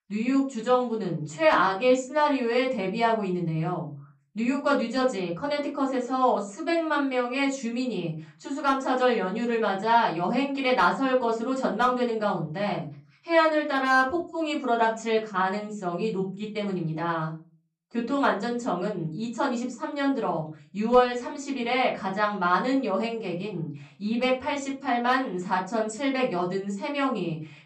뉴욕 주정부는 최악의 시나리오에 대비하고 있는데요. 뉴욕과 뉴저지, 커네티컷에서 수백만 명의 주민이 추수감사절 연휴를 맞아 여행길에 나설 것으로 전망되는 가운데 해안을 따라 폭풍이 불어닥칠 가능성이 높기 때문입니다. 교통안전청은 2023년 들어 6월 30일에 가장 많은 여행객인 288만 4,783명이